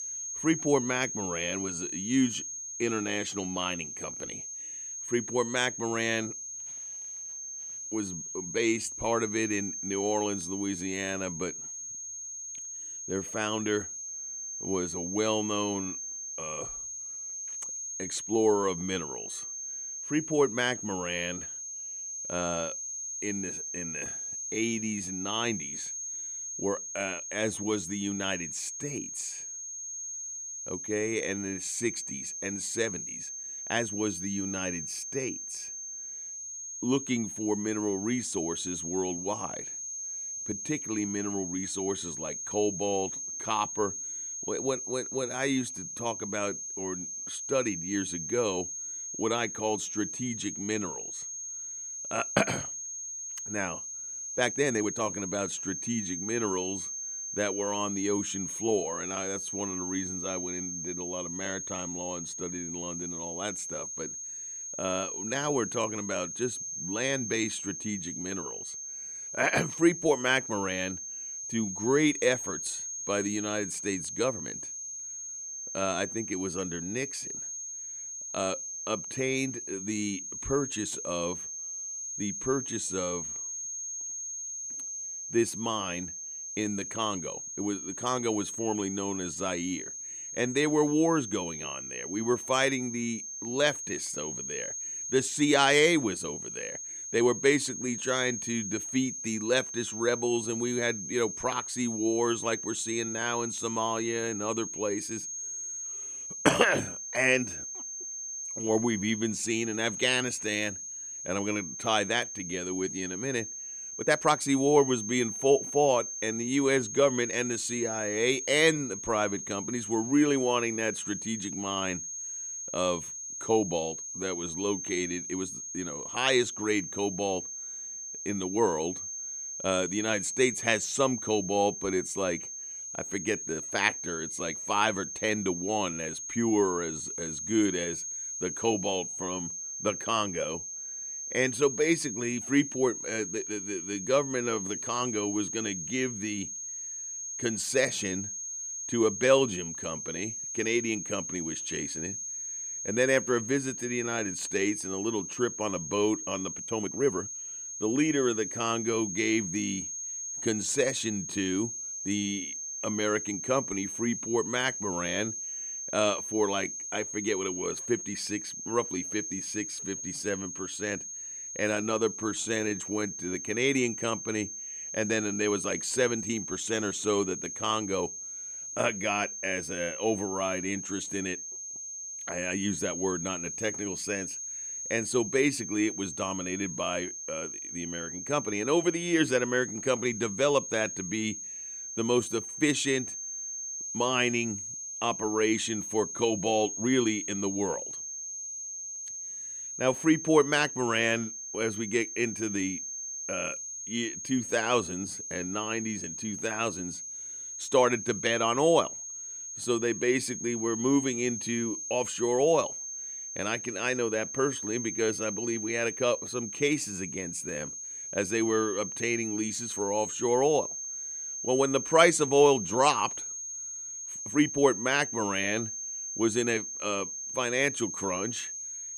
Freeport McMoran was a huge international mining company. Freeport McMoran. Was based part of it in New Orleans, Louisiana, but their founder was a well-known uh, explorer of minerals, Freeport MacMoran, uh, in the in eighties the and nineties, were uh, as was the United States, okay, and in the sixties and seventies, as was the United States looking for mineral resources worldwide particularly mineral resources like cobalt copper what, what what i used to talk about or studied years ago what i called strategic minerals uh, now back then they were talking about strategic minerals that were on the ocean floor and I, that's one of the reasons i went in and did a lot of maritime law and studied in london and all that stuff but uh, now we're talking about just land-based strategic minerals. Freeport-McMoran, through great efforts by the United States government, uh, I think it was under Nixon, uh, obtained the purchase of the purchase of this mine in the Congo. It was the Congo was formerly known as Zaire and there were wars going on there. We were fighting the leftists over there. The CIA was over there. They were basically trying to defeat the leftist rebels and we had, you know, proxy wars like we're seeing now in Somalia and other places and or we've even seen in Afghanistan and I'm going to tie that together with you in a minute but that proxy war was being fought, fought and the u.s government and the cia and the private companies were really wanting that strategic mine of cobalt that was located it was you know highest grade cobalt in the world uh, the united states has some cobalt but it's like i forget the factor it's like five or ten to one as pure as as good as the cobalt from the congo and so basically, Freeport, uh, the, the, the government of the Congo was going to give the concession to a Belgium company. Canadian company was chasing it. And then, after a visit to the United States and a little trip on a boat on the Potomac River, the leader of the Congo gave the concession to the American company, Freeport McMoran. Uh, for like i forget what it was 56 roughly 56 57% and another percentage went to the canadian company and then there was like 17% or so that the congo uh, got as an override interest in it I, I use that word not in a technical sense and so basically it was dominated by uh, the, the american company and over the years that american company developed that to be the most efficient mining operation for cobalt really in the world now freeport mcmoran as we get into the uh, 2000s and 90s and 2000s started to bet on oil so they basically were moving into offshore oil and i can i know that personally because i believe we had a couple some cases against them as they were obtaining leases for offshore oil well when the price of oil dropped Freeport MacMoran was in a uh, financial crunch